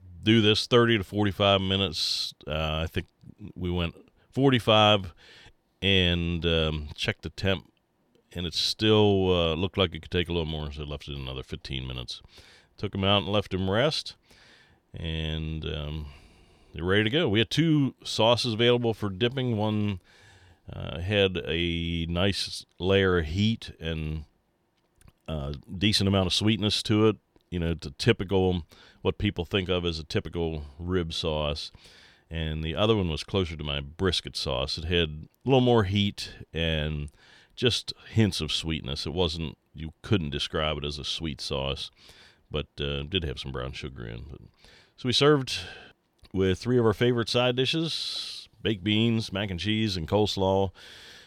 do this 30 to 45 minutes. Uh, I think we went 45. And um, checked the temp, and it still uh, looked like it could take a little more, so I left it another 15 minutes. Took them out and left him rest, and um, they're ready to go. We had two sauces available for dipping, one uh, had a nice layer of heat and a decent amount of sweetness to it. You know, it's a typical, what people think of as a typical rib sauce. And the other one was closer to my brisket sauce. It had a little more heat and just hints of sweetness. It wasn't—you couldn't describe it as a sweet sauce, but uh, did have some brown sugar in. It. So we served with three of our favorite side dishes: baked beans, mac and cheese, and coleslaw.